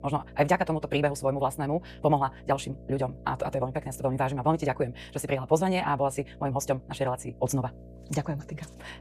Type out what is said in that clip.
možno aj vďaka tomuto príbehu svojmu vlastnému pomohla ďalším ľuďom. A to, a to je veľmi pekné, ja si to veľmi vážim a veľmi ti ďakujem, že si prijala pozvanie a bola si mojim hostom našej relácii od znova. Ďakujem, Martinka.